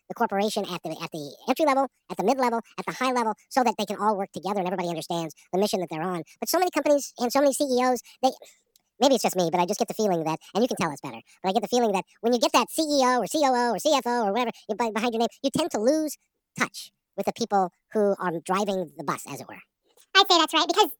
the corporation at the at the entry level at the mid level at the high level so that they can all work together and everybody understands the mission that they're on but so many companies and so many CEOs they Maybe it's just me but I just get the feeling that and you can tell us better but I get the feeling that when you get that CEO or COO or CFO or whatever you by, behind your name you tend to lose touch with the people who are driving the bus as it were. I'd say that's right because